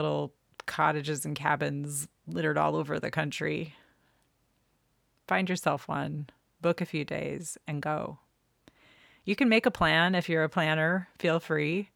cottages and cabins littered all over the country. Find yourself one, book a few days, and go. You can make a plan if you're a planner. Feel free.